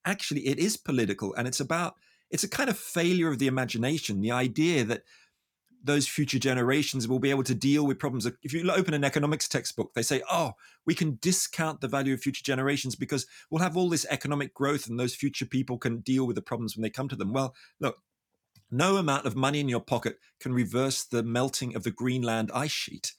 actually it is political. And it's about, it's a kind of failure of the imagination, the idea that those future generations will be able to deal with problems if you open an economics textbook they say oh we can discount the value of future generations because we'll have all this economic growth and those future people can deal with the problems when they come to them well look no amount of money in your pocket can reverse the melting of the greenland ice sheet